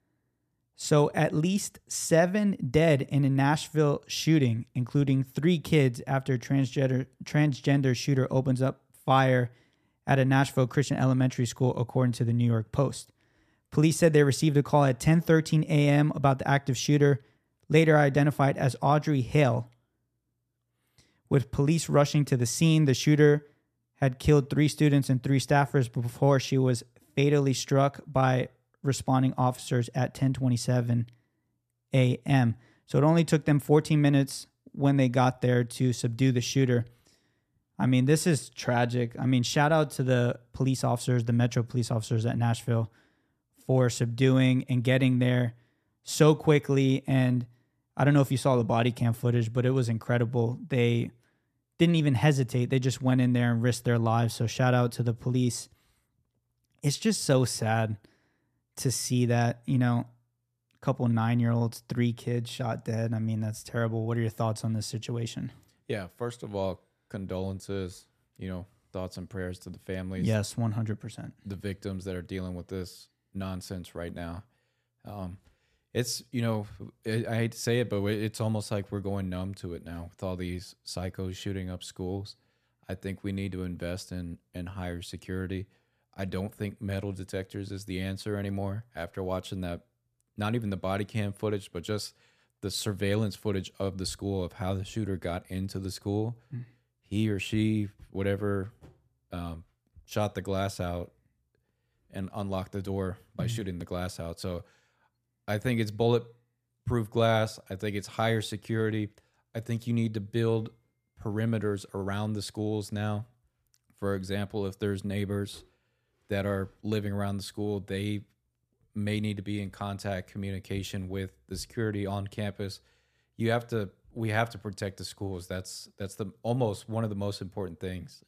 So at least seven dead in a Nashville shooting, including three kids, after a transgender transgender shooter opens up fire at a Nashville Christian elementary school, according to the New York Post. Police said they received a call at ten thirteen a.m. about the active shooter, later identified as Audrey Hale. With police rushing to the scene, the shooter had killed three students and three staffers before she was fatally struck by responding officers at 1027 a.m. so it only took them 14 minutes when they got there to subdue the shooter. i mean, this is tragic. i mean, shout out to the police officers, the metro police officers at nashville, for subduing and getting there so quickly. and i don't know if you saw the body cam footage, but it was incredible. they didn't even hesitate they just went in there and risked their lives so shout out to the police it's just so sad to see that you know a couple 9-year-olds three kids shot dead i mean that's terrible what are your thoughts on this situation yeah first of all condolences you know thoughts and prayers to the families yes 100% the victims that are dealing with this nonsense right now um it's you know I hate to say it but it's almost like we're going numb to it now with all these psychos shooting up schools. I think we need to invest in in higher security. I don't think metal detectors is the answer anymore. After watching that, not even the body cam footage, but just the surveillance footage of the school of how the shooter got into the school, mm-hmm. he or she whatever um, shot the glass out and unlocked the door by mm-hmm. shooting the glass out. So. I think it's bulletproof glass. I think it's higher security. I think you need to build perimeters around the schools now. For example, if there's neighbors that are living around the school, they may need to be in contact communication with the security on campus. You have to. We have to protect the schools. That's that's the almost one of the most important things